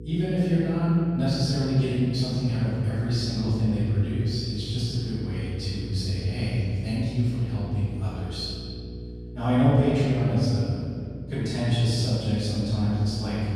even if you're not Necessarily getting something out of every single thing they produce. It's just a good way to say, hey, thank you for helping others. Now, I know Patreon is a contentious subject sometimes. It's like